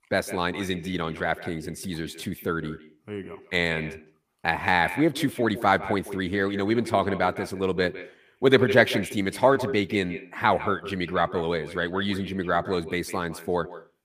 best line is indeed on draftkings and caesars 230 there you go and a half we have 245.3 here you know we've been talking about this a little bit with the projections team, it's hard to bake in how hurt Jimmy Garoppolo is, right? We're using Jimmy Garoppolo's baselines for